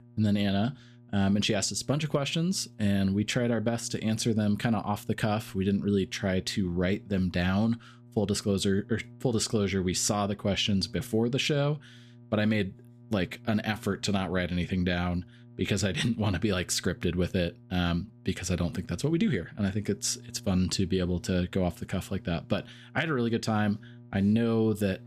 and then Anna, um, and she asked us a bunch of questions and we tried our best to answer them kind of off the cuff. We didn't really try to write them down full disclosure or full disclosure. We saw the questions before the show, but I made like an effort to not write anything down. Because I didn't want to be like scripted with it, um, because I don't think that's what we do here, and I think it's it's fun to be able to go off the cuff like that. But I had a really good time. I know that